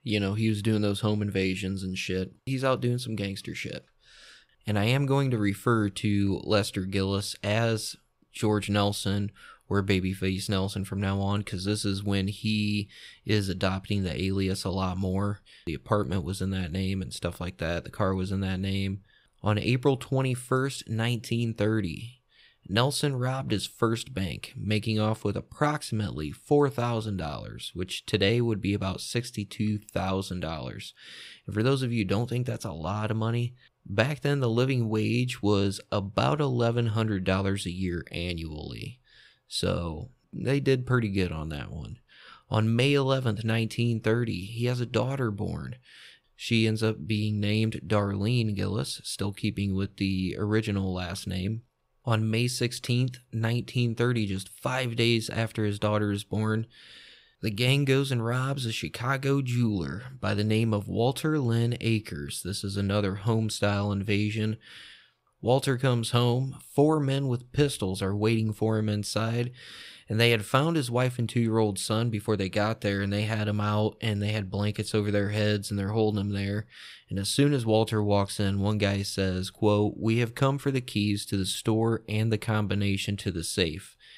you know, he was doing those home invasions and shit. He's out doing some gangster shit. And I am going to refer to Lester Gillis as George Nelson. We're babyface Nelson from now on because this is when he is adopting the alias a lot more. The apartment was in that name and stuff like that. The car was in that name. On April 21st, 1930, Nelson robbed his first bank, making off with approximately $4,000, which today would be about $62,000. And for those of you who don't think that's a lot of money, back then the living wage was about $1,100 a year annually. So they did pretty good on that one. On May 11th, 1930, he has a daughter born. She ends up being named Darlene Gillis, still keeping with the original last name. On May 16th, 1930, just five days after his daughter is born, the gang goes and robs a Chicago jeweler by the name of Walter Lynn Akers. This is another homestyle invasion. Walter comes home. Four men with pistols are waiting for him inside, and they had found his wife and two year old son before they got there, and they had him out, and they had blankets over their heads, and they're holding him there. And as soon as Walter walks in, one guy says, quote, We have come for the keys to the store and the combination to the safe,